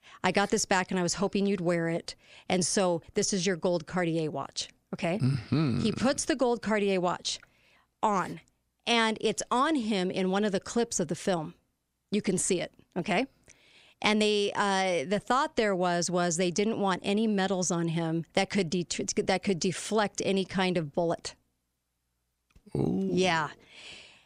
I got this back and I was hoping you'd wear it. And so, this is your gold Cartier watch. Okay. Mm-hmm. He puts the gold Cartier watch on and it's on him in one of the clips of the film. You can see it. Okay and they, uh, the thought there was was they didn't want any metals on him that could, de- that could deflect any kind of bullet Ooh. yeah